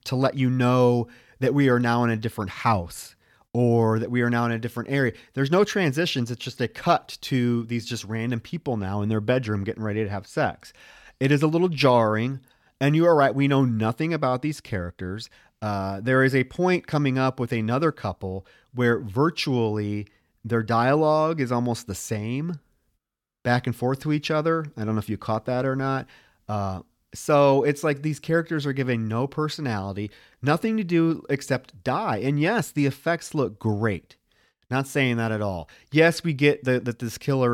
to let you know that we are now in a different house or that we are now in a different area there's no transitions it's just a cut to these just random people now in their bedroom getting ready to have sex it is a little jarring and you are right. We know nothing about these characters. Uh, there is a point coming up with another couple where virtually their dialogue is almost the same, back and forth to each other. I don't know if you caught that or not. Uh, so it's like these characters are given no personality, nothing to do except die. And yes, the effects look great. Not saying that at all. Yes, we get the, that this killer